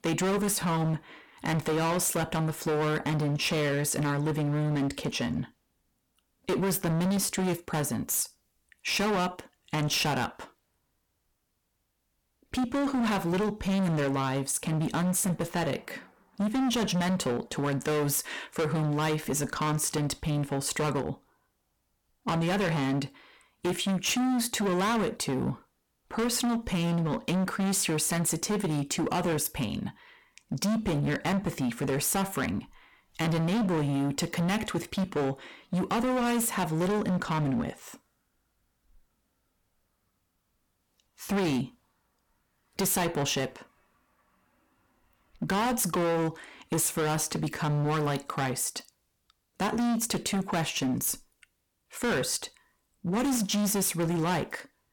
They drove us home. And they all slept on the floor and in chairs in our living room and kitchen. It was the ministry of presence show up and shut up. People who have little pain in their lives can be unsympathetic, even judgmental, toward those for whom life is a constant painful struggle. On the other hand, if you choose to allow it to, personal pain will increase your sensitivity to others' pain. Deepen your empathy for their suffering and enable you to connect with people you otherwise have little in common with. 3. Discipleship God's goal is for us to become more like Christ. That leads to two questions. First, what is Jesus really like?